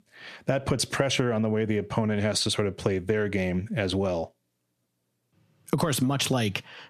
That puts pressure on the way the opponent has to sort of play their game as well. Of course, much like